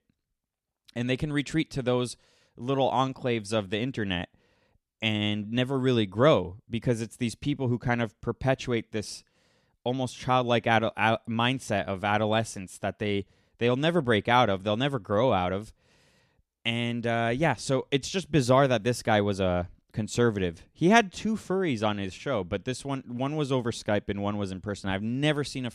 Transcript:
and they can retreat to those little enclaves of the internet and never really grow because it's these people who kind of perpetuate this almost childlike ad, ad, mindset of adolescence that they they'll never break out of they'll never grow out of and uh yeah so it's just bizarre that this guy was a conservative. He had two furries on his show, but this one one was over Skype and one was in person. I've never seen a